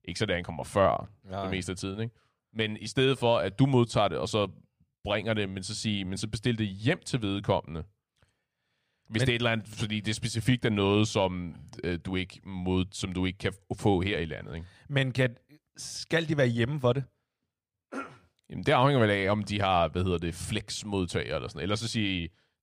Ikke så, det kommer før, det meste af tiden, ikke? Men i stedet for, at du modtager det, og så bringer det, men så, sig, men så bestil det hjem til vedkommende. Hvis men, det er et eller andet, fordi det specifikt er specifikt af noget, som du, ikke mod, som du ikke kan få her i landet, ikke? Men kan, skal de være hjemme for det? Jamen, det afhænger vel af, om de har, hvad hedder det, flexmodtagere eller sådan eller så siger